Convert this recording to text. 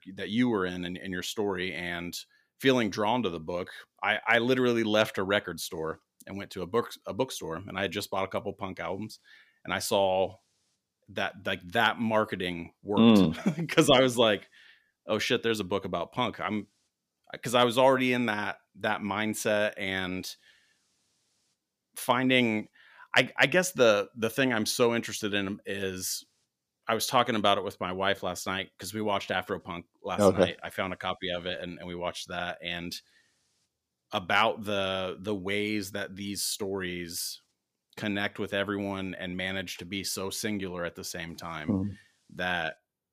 that you were in and in, in your story. And feeling drawn to the book, I, I literally left a record store and went to a book, a bookstore and I had just bought a couple of punk albums and I saw that like that marketing worked. Because mm. I was like, oh shit, there's a book about punk. I'm because I was already in that that mindset and finding I, I guess the, the thing I'm so interested in is I was talking about it with my wife last night, because we watched Afropunk last okay. night. I found a copy of it and, and we watched that and about the the ways that these stories connect with everyone and manage to be so singular at the same time mm-hmm. that